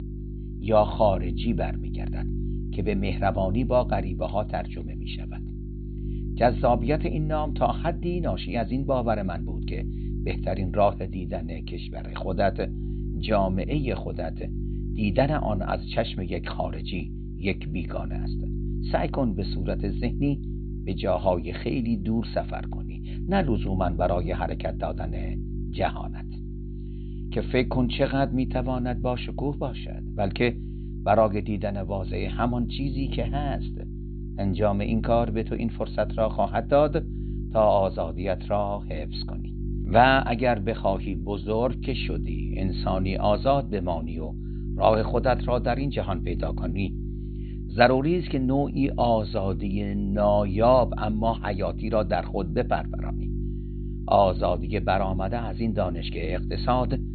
یا خارجی برمیگردد که به مهربانی با غریبه ها ترجمه می شود جذابیت این نام تا حدی ناشی از این باور من بود که بهترین راه دیدن کشور خودت جامعه خودت دیدن آن از چشم یک خارجی یک بیگانه است سعی کن به صورت ذهنی به جاهای خیلی دور سفر کنی نه لزوما برای حرکت دادن جهانت که فکر کن چقدر میتواند با شکوه باشد بلکه برای دیدن واضح همان چیزی که هست انجام این کار به تو این فرصت را خواهد داد تا آزادیت را حفظ کنی و اگر بخواهی بزرگ که شدی انسانی آزاد بمانی و راه خودت را در این جهان پیدا کنی ضروری است که نوعی آزادی نایاب اما حیاتی را در خود بپرورانی. آزادی برآمده از این دانشگاه اقتصاد